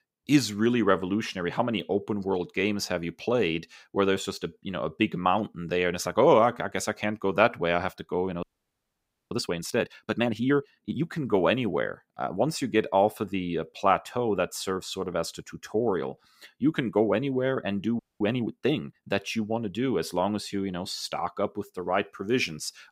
is really revolutionary how many open world games have you played where there's just a you know a big mountain there and it's like oh i guess i can't go that way i have to go you know this way instead but man here you can go anywhere. Uh, once you get off of the uh, plateau that serves sort of as a tutorial, you can go anywhere and do anything w- that you want to do as long as you, you know, stock up with the right provisions.